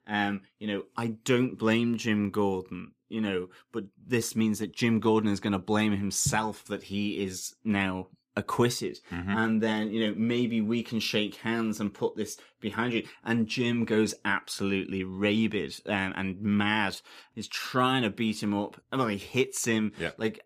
you know, I don't blame Jim Gordon. You know, but this means that Jim Gordon is going to blame himself that he is now acquitted mm-hmm. and then you know maybe we can shake hands and put this behind you and jim goes absolutely rabid and, and mad he's trying to beat him up and when he hits him yeah. like